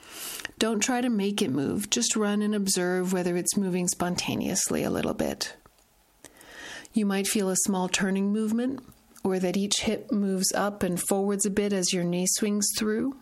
Don't try to make it move, just run and observe whether it's moving spontaneously a little bit. You might feel a small turning movement, or that each hip moves up and forwards a bit as your knee swings through,